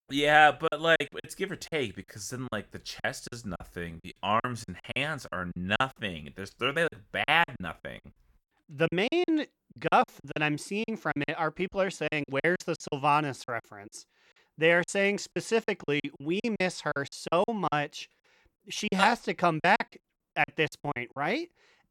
Yeah, but like, it's give or take because then, like, the chest is nothing. The arms and hands are nothing. They they're, look like, bad, nothing. The main guff that I'm seeing from it are people are saying, Where's the Sylvanas reference? They are saying specifically, We miss her so much. She has to come back at this point, right?